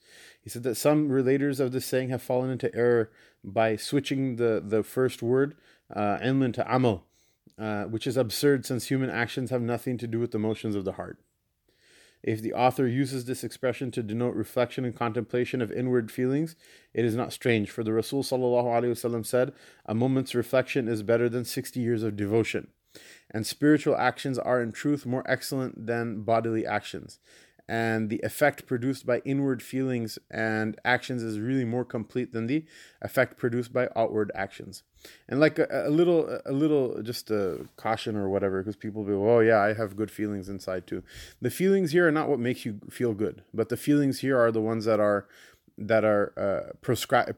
he said that some relators of this saying have fallen into error by switching the, the first word Enlan uh, to amal uh, which is absurd since human actions have nothing to do with the motions of the heart. If the author uses this expression to denote reflection and contemplation of inward feelings, it is not strange, for the Rasul ﷺ said, a moment's reflection is better than 60 years of devotion. And spiritual actions are in truth more excellent than bodily actions. And the effect produced by inward feelings and actions is really more complete than the effect produced by outward actions. And like a, a little, a, a little, just a caution or whatever, because people will be, oh yeah, I have good feelings inside too. The feelings here are not what makes you feel good, but the feelings here are the ones that are that are uh,